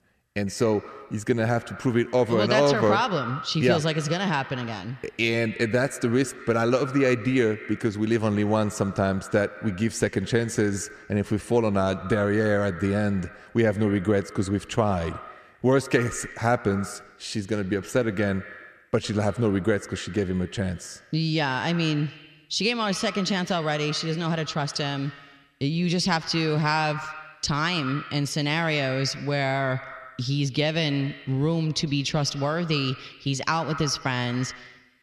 And so he's going to have to prove it over well, and over. But that's her problem. She yeah. feels like it's going to happen again. And, and that's the risk. But I love the idea, because we live only once sometimes, that we give second chances. And if we fall on our derriere at the end, we have no regrets because we've tried. Worst case happens, she's going to be upset again, but she'll have no regrets because she gave him a chance. Yeah, I mean, she gave him a second chance already. She doesn't know how to trust him. You just have to have time and scenarios where... He's given room to be trustworthy. He's out with his friends.